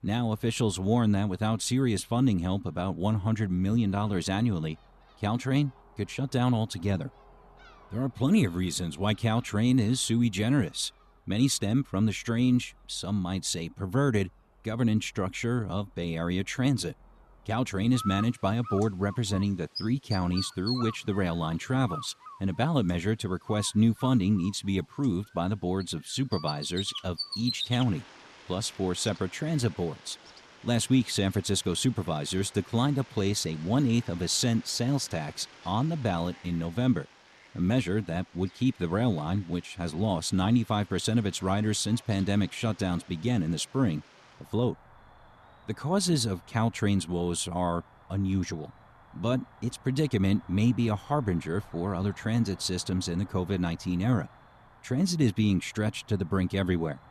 Now, officials warn that without serious funding help, about $100 million annually, Caltrain could shut down altogether. There are plenty of reasons why Caltrain is sui generis. Many stem from the strange, some might say perverted, governance structure of Bay Area Transit. Caltrain is managed by a board representing the three counties through which the rail line travels. And a ballot measure to request new funding needs to be approved by the boards of supervisors of each county, plus four separate transit boards. Last week, San Francisco supervisors declined to place a one eighth of a cent sales tax on the ballot in November, a measure that would keep the rail line, which has lost 95% of its riders since pandemic shutdowns began in the spring, afloat. The causes of Caltrain's woes are unusual. But its predicament may be a harbinger for other transit systems in the COVID 19 era. Transit is being stretched to the brink everywhere,